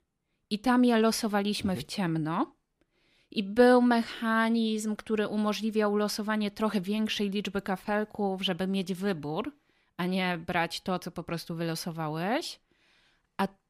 i tam je losowaliśmy w ciemno, i był mechanizm, który umożliwiał losowanie trochę większej liczby kafelków, żeby mieć wybór. A nie brać to, co po prostu wylosowałeś, a